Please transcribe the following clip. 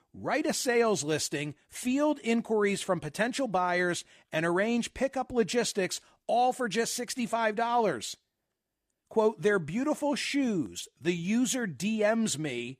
write a sales listing, field inquiries from potential buyers, and arrange pickup logistics all for just $65? Quote, they're beautiful shoes. The user DMs me